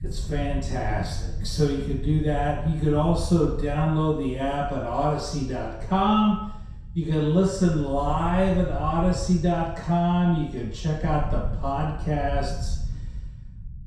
It's fantastic. So you could do that. You could also download the app at odyssey.com. You can listen live at odyssey.com. You can check out the podcasts.